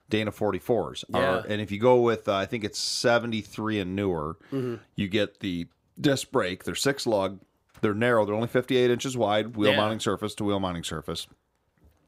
Dana 44s, yeah. uh, and if you go with, uh, I think it's 73 and newer, mm-hmm. you get the disc brake. They're six log they're narrow. They're only 58 inches wide, wheel yeah. mounting surface to wheel mounting surface.